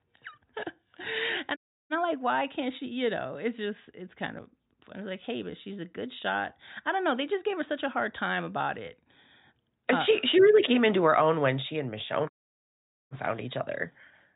and I'm like, why can't she? You know, it's just it's kind of. I was like, hey, but she's a good shot. I don't know. They just gave her such a hard time about it. And uh, she she really came into her own when she and Michonne found each other.